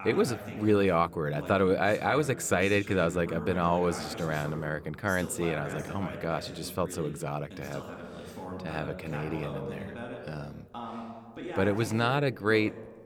It was really awkward. I thought it was, I, I was excited because I was like, I've been always just around American currency, and I was like, oh my gosh, it just felt so exotic to have to have a Canadian in there. Um, but it was not a great.